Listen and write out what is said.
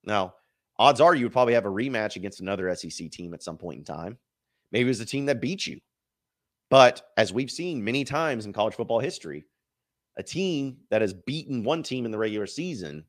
Now, odds are you would probably have a rematch against another SEC team at some point in time. Maybe it was the team that beat you. But as we've seen many times in college football history, a team that has beaten one team in the regular season,